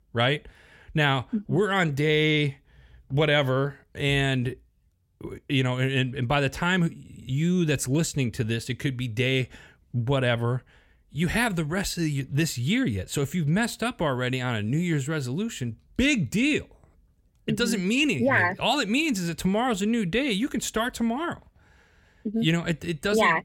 right now we're on day whatever and you know and, and by the time you that's listening to this it could be day whatever you have the rest of the, this year yet so if you've messed up already on a new year's resolution big deal it mm-hmm. doesn't mean anything yeah. all it means is that tomorrow's a new day you can start tomorrow mm-hmm. you know it, it doesn't